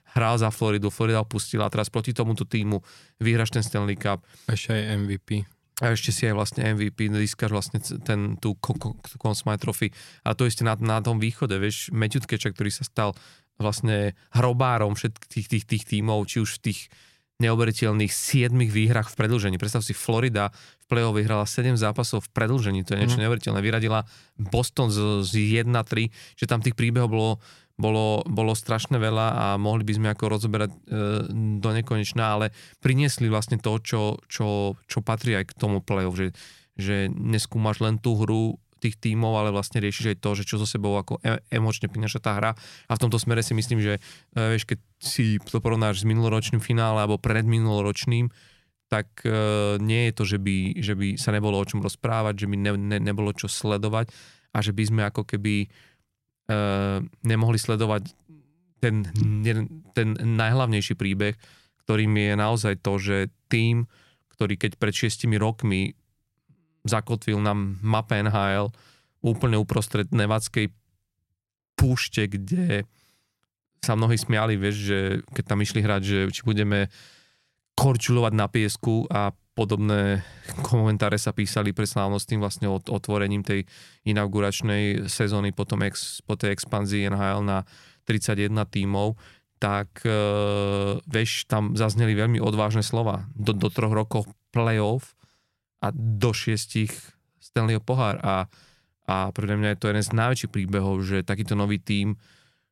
hrá za Floridu, Florida opustila a teraz proti tomuto týmu vyhraš ten Stanley Cup. A ešte aj MVP. A ešte si aj vlastne MVP, získaš vlastne ten tú Consmite Trophy. A to isté na, na, tom východe, vieš, Matthew ktorý sa stal vlastne hrobárom všetkých tých, tých, tých tímov, či už v tých neoberiteľných 7 výhrach v predĺžení. Predstav si, Florida v play-off vyhrala 7 zápasov v predĺžení, to je niečo mm. neoberiteľné. Vyradila Boston z, z 1-3, že tam tých príbehov bolo, bolo, bolo strašne veľa a mohli by sme ako rozoberať e, do nekonečná, ale priniesli vlastne to, čo, čo, čo patrí aj k tomu play-off, že že neskúmaš len tú hru tých tímov, ale vlastne riešiť aj to, že čo so sebou ako emočne prináša tá hra. A v tomto smere si myslím, že ešte, keď si to porovnáš s minuloročným finále alebo pred minuloročným, tak e, nie je to, že by, že by sa nebolo o čom rozprávať, že by ne, ne, nebolo čo sledovať a že by sme ako keby e, nemohli sledovať ten, ten najhlavnejší príbeh, ktorým je naozaj to, že tým, ktorý keď pred šiestimi rokmi zakotvil nám map NHL úplne uprostred nevadskej púšte, kde sa mnohí smiali, vieš, že, keď tam išli hrať, že či budeme korčulovať na piesku a podobné komentáre sa písali pred s tým vlastne otvorením tej inauguračnej sezóny, potom ex, po tej expanzii NHL na 31 tímov, tak e, vieš, tam zazneli veľmi odvážne slova. Do, do troch rokov playoff, a do šiestich Stanleyho pohár a, a, pre mňa je to jeden z najväčších príbehov, že takýto nový tím,